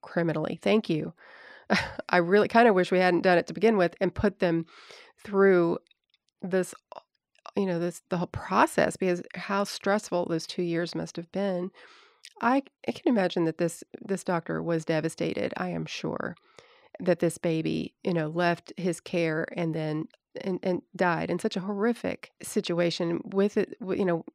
criminally thank you i really kind of wish we hadn't done it to begin with and put them through this you know this the whole process because how stressful those two years must have been i, I can imagine that this this doctor was devastated i am sure that this baby, you know, left his care and then and and died in such a horrific situation with it, you know,